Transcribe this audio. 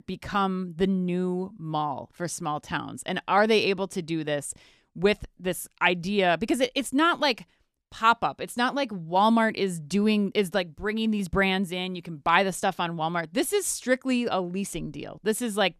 become the new mall for small towns? And are they able to do this with this idea? Because it's not like pop up. It's not like Walmart is doing is like bringing these brands in. You can buy the stuff on Walmart. This is strictly a leasing deal. This is like